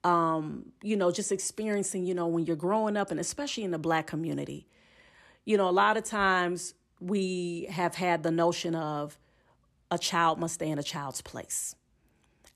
um, you know just experiencing you know when you're growing up and especially in the black community you know a lot of times we have had the notion of a child must stay in a child's place